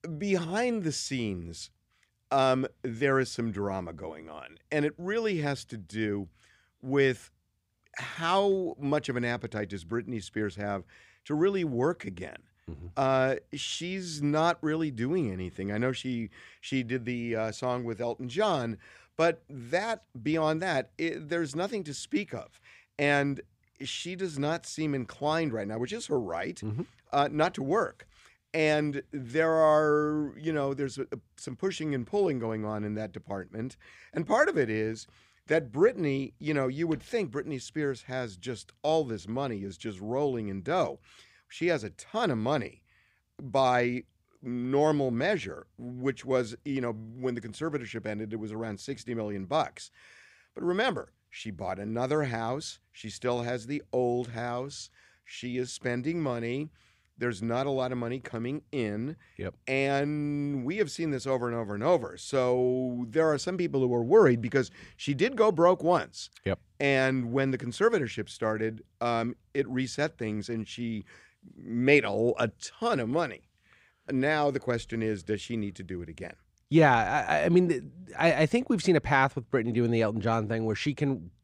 Behind the scenes, um, there is some drama going on, and it really has to do with how much of an appetite does Britney Spears have to really work again? Mm-hmm. Uh, she's not really doing anything. I know she she did the uh, song with Elton John, but that beyond that, it, there's nothing to speak of, and she does not seem inclined right now, which is her right mm-hmm. uh, not to work. And there are, you know, there's a, a, some pushing and pulling going on in that department. And part of it is that Brittany, you know, you would think Brittany Spears has just all this money is just rolling in dough. She has a ton of money by normal measure, which was, you know, when the conservatorship ended, it was around 60 million bucks. But remember, she bought another house. She still has the old house. She is spending money there's not a lot of money coming in yep. and we have seen this over and over and over so there are some people who are worried because she did go broke once yep. and when the conservatorship started um, it reset things and she made a, a ton of money now the question is does she need to do it again yeah i, I mean I, I think we've seen a path with brittany doing the elton john thing where she can